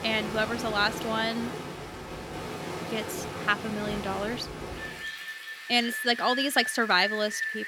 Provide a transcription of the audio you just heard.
and whoever's the last one gets half a million dollars and it's like all these like survivalist